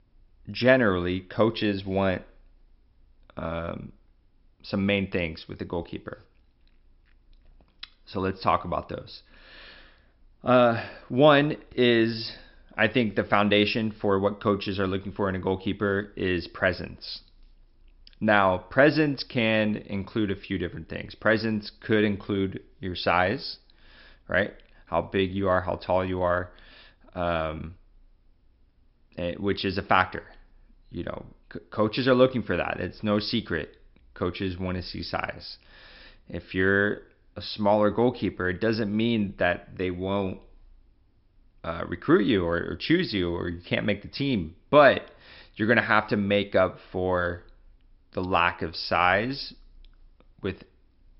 generally coaches want um, some main things with the goalkeeper so let's talk about those uh, one is I think the foundation for what coaches are looking for in a goalkeeper is presence. Now, presence can include a few different things. Presence could include your size, right? How big you are, how tall you are, um, it, which is a factor. You know, c- coaches are looking for that. It's no secret. Coaches want to see size. If you're a smaller goalkeeper, it doesn't mean that they won't. Uh, recruit you or, or choose you or you can't make the team but you're gonna have to make up for the lack of size with